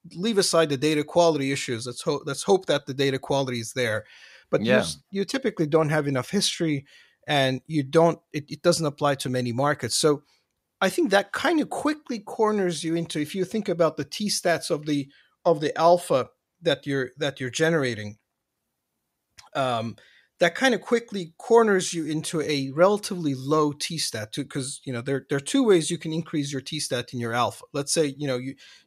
leave aside the data quality issues. Let's ho- let's hope that the data quality is there. But yeah. you typically don't have enough history, and you don't. It, it doesn't apply to many markets. So, I think that kind of quickly corners you into. If you think about the t-stats of the of the alpha that you're that you're generating, um, that kind of quickly corners you into a relatively low t-stat. Because you know there, there are two ways you can increase your t-stat in your alpha. Let's say you know you